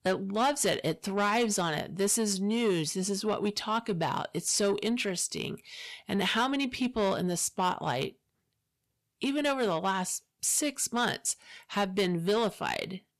It loves it. It thrives on it. This is news. This is what we talk about. It's so interesting. And how many people in the spotlight, even over the last six months, have been vilified